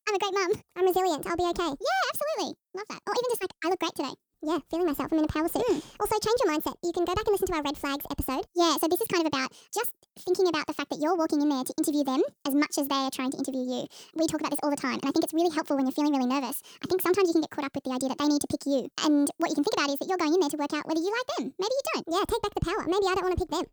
I'm a great mum. I'm resilient, I'll be okay. Yeah, absolutely. Love that. Or even just like, I look great today. Yeah, feeling myself, I'm in a power suit. Hmm. Also, change your mindset. You can go back and listen to our red flags episode. Yeah. So, this is kind of about just thinking about the fact that you're walking in there to interview them as much as they are trying to interview you. We talk about this all the time. And I think it's really helpful when you're feeling really nervous. I think sometimes you can get caught up with the idea that they need to pick you. And what you can think about is that you're going in there to work out whether you like them. Maybe you don't. Yeah. Take back the power. Maybe I don't want to pick them.